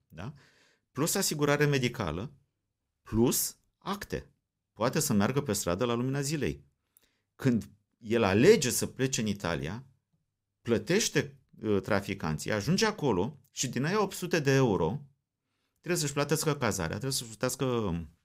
da? plus asigurare medicală, plus acte. Poate să meargă pe stradă la lumina zilei. Când el alege să plece în Italia, plătește Traficanții, ajunge acolo și din ai 800 de euro, trebuie să-și plătească cazarea, trebuie să-și plătească